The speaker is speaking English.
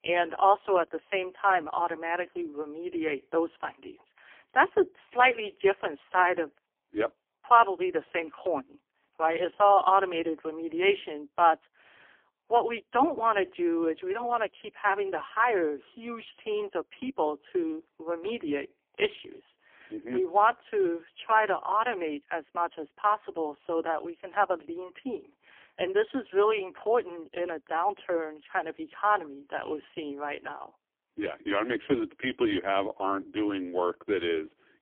and also at the same time, automatically remediate those findings. That's a slightly different side of yep. probably the same coin, right? It's all automated remediation. But what we don't wanna do is, we don't wanna keep having to hire huge teams of people to remediate issues. Mm-hmm. We want to try to automate as much as possible so that we can have a lean team. And this is really important in a downturn kind of economy that we're seeing right now. Yeah. You want to make sure that the people you have aren't doing work that is